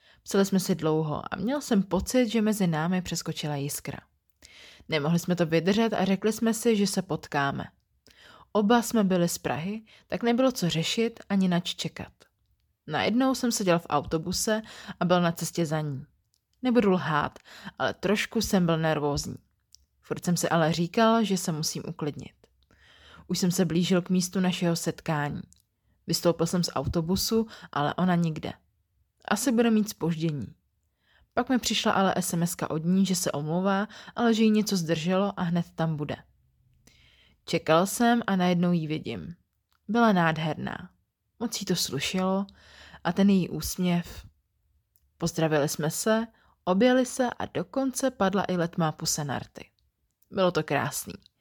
Psali jsme si dlouho a měl jsem pocit, že mezi námi přeskočila jiskra. Nemohli jsme to vydržet a řekli jsme si, že se potkáme. Oba jsme byli z Prahy, tak nebylo co řešit ani nač čekat. Najednou jsem seděl v autobuse a byl na cestě za ní. Nebudu lhát, ale trošku jsem byl nervózní. Vrd jsem se ale říkal, že se musím uklidnit. Už jsem se blížil k místu našeho setkání. Vystoupil jsem z autobusu, ale ona nikde. Asi bude mít spoždění. Pak mi přišla ale SMS od ní, že se omlouvá, ale že jí něco zdrželo a hned tam bude. Čekal jsem a najednou ji vidím. Byla nádherná. Moc jí to slušelo a ten její úsměv. Pozdravili jsme se, objeli se a dokonce padla i let má půsenárty. Bylo to krásný.